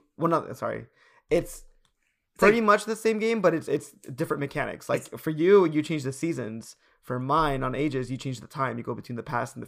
Well, not sorry, it's. Pretty much the same game, but it's it's different mechanics, like it's, for you, you change the seasons for mine on ages, you change the time, you go between the past and the